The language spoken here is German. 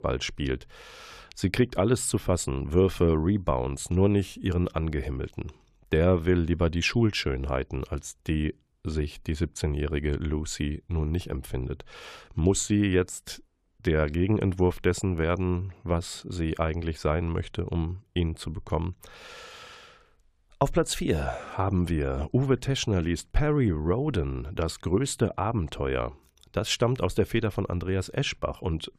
spielt. Sie kriegt alles zu fassen, Würfe, Rebounds, nur nicht ihren Angehimmelten. Der will lieber die Schulschönheiten, als die sich die 17-Jährige Lucy nun nicht empfindet. Muss sie jetzt der Gegenentwurf dessen werden, was sie eigentlich sein möchte, um ihn zu bekommen? Auf Platz vier haben wir Uwe Teschner liest Perry Roden, das größte Abenteuer. Das stammt aus der Feder von Andreas Eschbach. Und